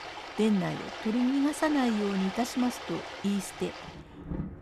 、店内を鳥に逃がさないようにいたしますと言い捨て